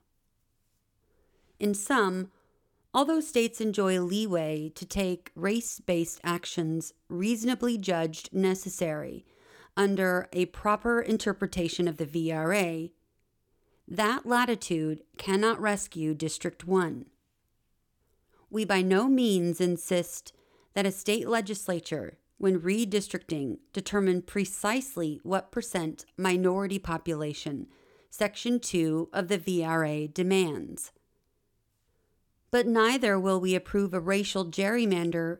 In sum, Although states enjoy leeway to take race based actions reasonably judged necessary under a proper interpretation of the VRA, that latitude cannot rescue District 1. We by no means insist that a state legislature, when redistricting, determine precisely what percent minority population Section 2 of the VRA demands. But neither will we approve a racial gerrymander